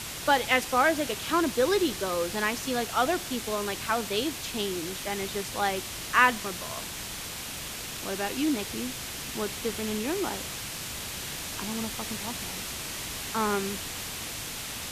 but as far as like accountability goes and i see like other people and like how they've changed and it's just like admirable what about you nikki what's different in your life i don't want to fucking talk about it um